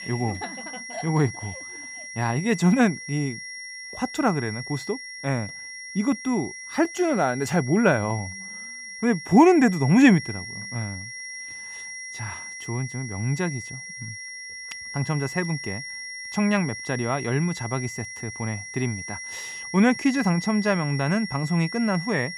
요거 요거 있고. 야, 이게 저는 이 화투라 그래나 고스톱? 예. 이것도 할 줄은 아는데 잘 몰라요. 근데 보는 데도 너무 재밌더라고요. 예. 자, 좋은 지금 명작이죠. 당첨자 세 분께. 청량 맵자리와 열무 자박이 세트 보내드립니다. 오늘 퀴즈 당첨자 명단은 방송이 끝난 후에